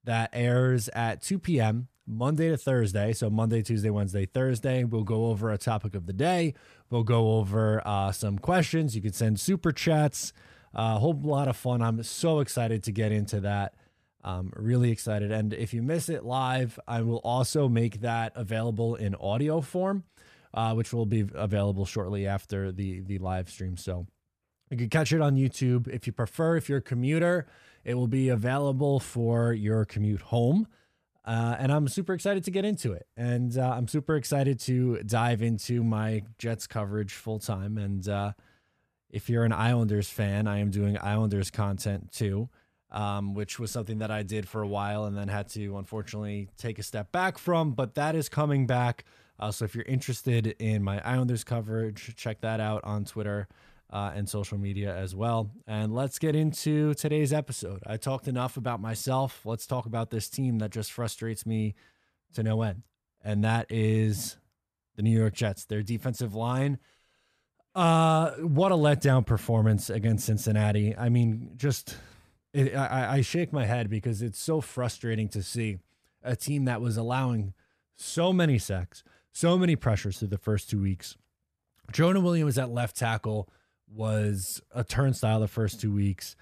that airs at 2 p.m monday to thursday so monday tuesday wednesday thursday we'll go over a topic of the day we'll go over uh, some questions you can send super chats uh, a whole lot of fun i'm so excited to get into that i um, really excited and if you miss it live i will also make that available in audio form uh, which will be available shortly after the the live stream so you can catch it on youtube if you prefer if you're a commuter it will be available for your commute home uh, and I'm super excited to get into it. And uh, I'm super excited to dive into my Jets coverage full time. And uh, if you're an Islanders fan, I am doing Islanders content too, um, which was something that I did for a while and then had to unfortunately take a step back from. But that is coming back. Uh, so if you're interested in my Islanders coverage, check that out on Twitter. Uh, and social media as well. and let's get into today's episode. i talked enough about myself. let's talk about this team that just frustrates me to no end. and that is the new york jets. their defensive line, uh, what a letdown performance against cincinnati. i mean, just it, I, I shake my head because it's so frustrating to see a team that was allowing so many sacks, so many pressures through the first two weeks. jonah williams is at left tackle was a turnstile the first two weeks.